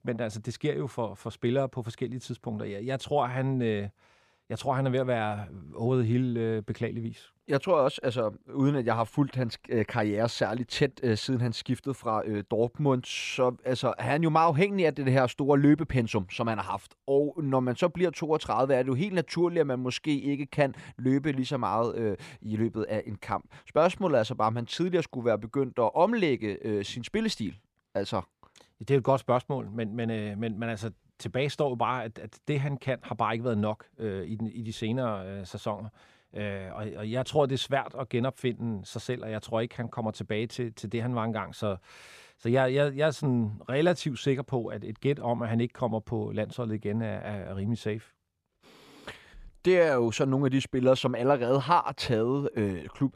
men altså, det sker jo for, for spillere på forskellige tidspunkter. Jeg, jeg tror, han. Øh, jeg tror, han er ved at være året helt øh, beklageligvis. Jeg tror også, altså uden at jeg har fulgt hans øh, karriere særligt tæt, øh, siden han skiftede fra øh, Dortmund, så altså, han er han jo meget afhængig af det her store løbepensum, som han har haft. Og når man så bliver 32, er det jo helt naturligt, at man måske ikke kan løbe lige så meget øh, i løbet af en kamp. Spørgsmålet er altså bare, om han tidligere skulle være begyndt at omlægge øh, sin spillestil. Altså... Det er et godt spørgsmål, men, men, øh, men man, altså, Tilbage står jo bare, at, at det, han kan, har bare ikke været nok øh, i, den, i de senere øh, sæsoner. Øh, og, og jeg tror, det er svært at genopfinde sig selv, og jeg tror ikke, han kommer tilbage til, til det, han var engang. Så, så jeg, jeg, jeg er sådan relativt sikker på, at et gæt om, at han ikke kommer på landsholdet igen, er, er rimelig safe det er jo så nogle af de spillere, som allerede har taget øh,